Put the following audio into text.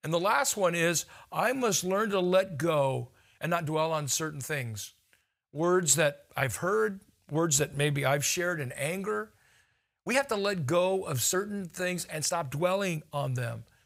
And the last one is I must learn to let go and not dwell on certain things words that I've heard, words that maybe I've shared in anger. We have to let go of certain things and stop dwelling on them.